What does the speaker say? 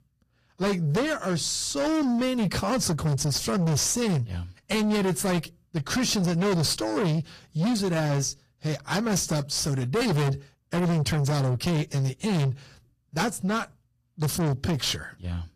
Like, there are so many consequences from this sin. Yeah. And yet, it's like the Christians that know the story use it as, hey, I messed up. So did David. Everything turns out okay in the end. That's not the full picture. Yeah.